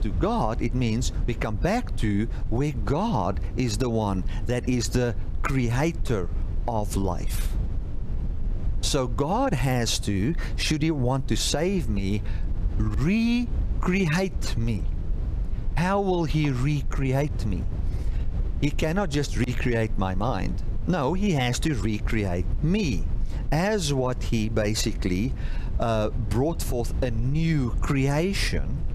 to God, it means we come back to where God is the one that is the creator of life so god has to should he want to save me recreate me how will he recreate me he cannot just recreate my mind no he has to recreate me as what he basically uh, brought forth a new creation